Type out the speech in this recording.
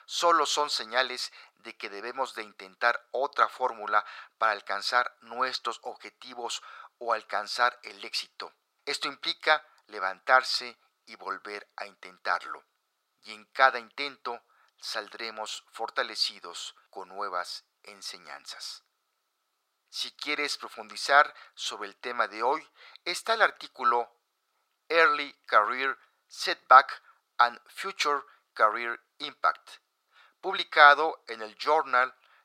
solo son señales de que debemos de intentar otra fórmula para alcanzar nuestros objetivos o alcanzar el éxito. Esto implica levantarse y volver a intentarlo. Y en cada intento saldremos fortalecidos con nuevas enseñanzas. Si quieres profundizar sobre el tema de hoy, está el artículo Early Career Setback and Future Career Impact, publicado en el Journal